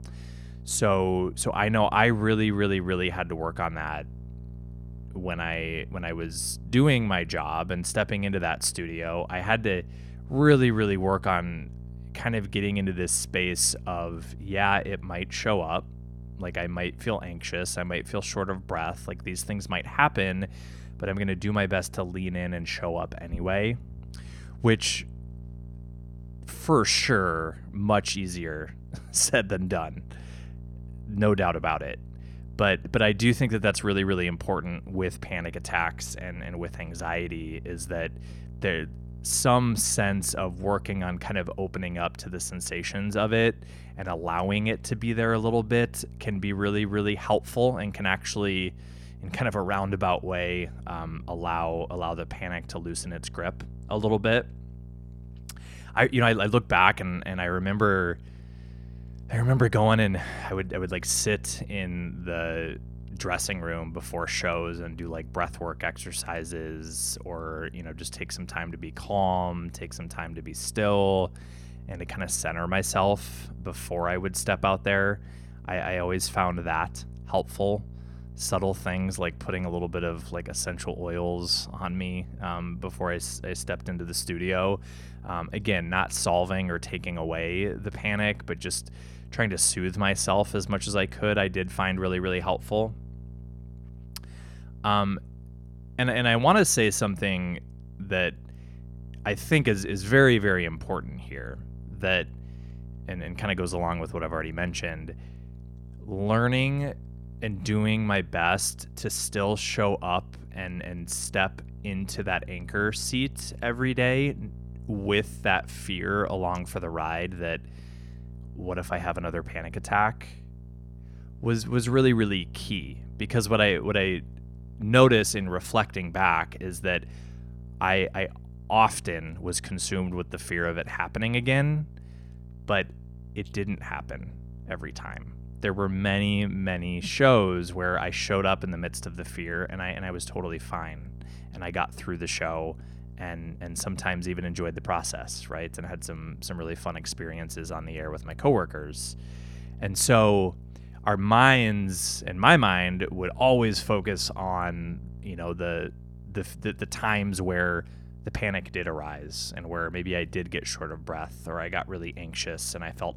So so I know I really really really had to work on that when i when i was doing my job and stepping into that studio i had to really really work on kind of getting into this space of yeah it might show up like i might feel anxious i might feel short of breath like these things might happen but i'm going to do my best to lean in and show up anyway which for sure much easier said than done no doubt about it but, but I do think that that's really, really important with panic attacks and, and with anxiety is that there some sense of working on kind of opening up to the sensations of it and allowing it to be there a little bit can be really, really helpful and can actually, in kind of a roundabout way um, allow allow the panic to loosen its grip a little bit. I you know, I, I look back and, and I remember, I remember going and I would I would like sit in the dressing room before shows and do like breath work exercises or you know just take some time to be calm, take some time to be still, and to kind of center myself before I would step out there. I, I always found that helpful. Subtle things like putting a little bit of like essential oils on me um, before I, I stepped into the studio. Um, again, not solving or taking away the panic, but just trying to soothe myself as much as I could, I did find really really helpful. Um, and and I want to say something that I think is is very, very important here that and, and kind of goes along with what I've already mentioned, learning and doing my best to still show up and and step into that anchor seat every day with that fear along for the ride that, what if I have another panic attack? Was, was really, really key. because what I what I notice in reflecting back is that I, I often was consumed with the fear of it happening again, but it didn't happen every time. There were many, many shows where I showed up in the midst of the fear and I, and I was totally fine. and I got through the show. And, and sometimes even enjoyed the process right and I had some, some really fun experiences on the air with my coworkers and so our minds in my mind would always focus on you know the, the, the, the times where the panic did arise and where maybe i did get short of breath or i got really anxious and i felt